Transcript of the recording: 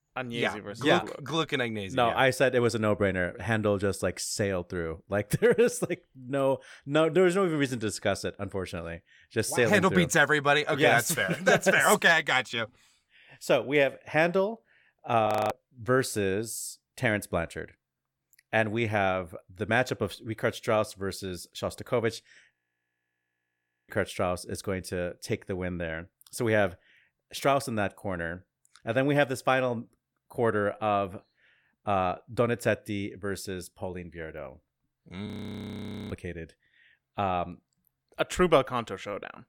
yeah. versus Yeah. Gluk, Gluk and Agnesi. No, yeah. No, I said it was a no brainer. Handle just like sailed through. Like there is like no no there was no even reason to discuss it. Unfortunately, just handle beats everybody. Okay. Yes. That's fair. That's fair. Okay. I got you. So we have handle um versus. Terrence Blanchard. And we have the matchup of Ricard Strauss versus Shostakovich. Ricard Strauss is going to take the win there. So we have Strauss in that corner. And then we have this final quarter of uh, Donizetti versus Pauline Vierdo. Mm. complicated. Um, a true Belcanto showdown.